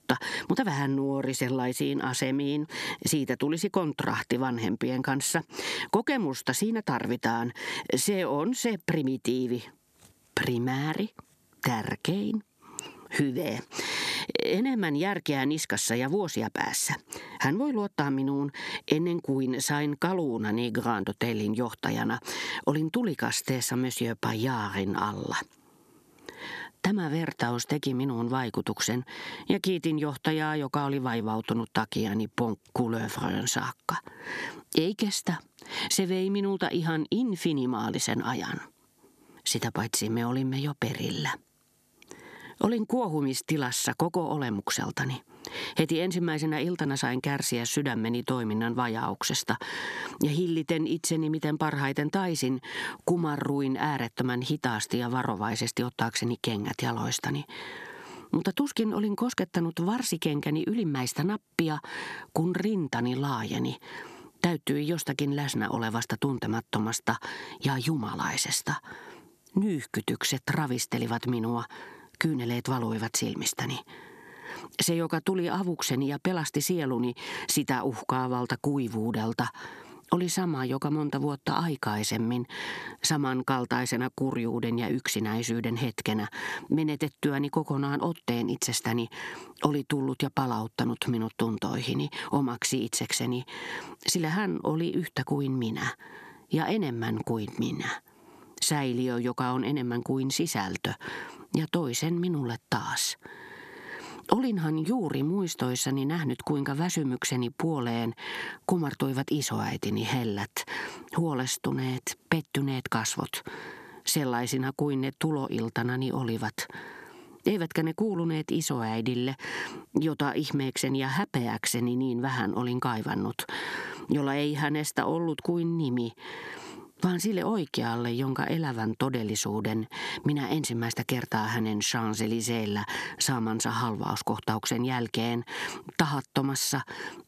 mutta vähän nuori sellaisiin asemiin. Siitä tulisi kontrahti vanhempien kanssa. Kokemusta siinä tarvitaan. Se on se primitiivi. Primääri. Tärkein. hyve. Enemmän järkeä niskassa ja vuosia päässä. Hän voi luottaa minuun ennen kuin sain kaluuna Grand Hotelin johtajana. Olin tulikasteessa myös jopa alla. Tämä vertaus teki minuun vaikutuksen ja kiitin johtajaa, joka oli vaivautunut takiani ponkku saakka. Ei kestä. Se vei minulta ihan infinimaalisen ajan. Sitä paitsi me olimme jo perillä. Olin kuohumistilassa koko olemukseltani. Heti ensimmäisenä iltana sain kärsiä sydämeni toiminnan vajauksesta, ja hilliten itseni, miten parhaiten taisin, kumarruin äärettömän hitaasti ja varovaisesti ottaakseni kengät jaloistani. Mutta tuskin olin koskettanut varsikenkäni ylimmäistä nappia, kun rintani laajeni. Täyttyi jostakin läsnä olevasta tuntemattomasta ja jumalaisesta. Nyyhkytykset ravistelivat minua, kyyneleet valuivat silmistäni. Se, joka tuli avukseni ja pelasti sieluni sitä uhkaavalta kuivuudelta – oli sama, joka monta vuotta aikaisemmin, samankaltaisena kurjuuden ja yksinäisyyden hetkenä, menetettyäni kokonaan otteen itsestäni, oli tullut ja palauttanut minut tuntoihini omaksi itsekseni. Sillä hän oli yhtä kuin minä, ja enemmän kuin minä. Säiliö, joka on enemmän kuin sisältö, ja toisen minulle taas. Olinhan juuri muistoissani nähnyt, kuinka väsymykseni puoleen, Kumartuivat isoäitini hellät, huolestuneet, pettyneet kasvot, sellaisina kuin ne tuloiltanani olivat. Eivätkä ne kuuluneet isoäidille, jota ihmeekseni ja häpeäkseni niin vähän olin kaivannut, jolla ei hänestä ollut kuin nimi, vaan sille oikealle, jonka elävän todellisuuden minä ensimmäistä kertaa hänen chanceliseillä saamansa halvauskohtauksen jälkeen tahattomassa,